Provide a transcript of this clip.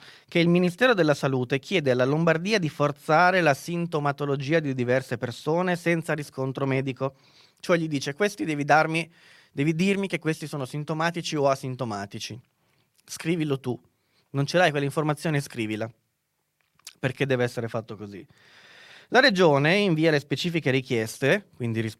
che il Ministero della Salute chiede alla Lombardia di forzare la sintomatologia di diverse persone senza riscontro medico. Cioè, gli dice: questi Devi, darmi, devi dirmi che questi sono sintomatici o asintomatici. Scrivilo tu. Non ce l'hai quell'informazione, scrivila. Perché deve essere fatto così? La Regione invia le specifiche richieste, quindi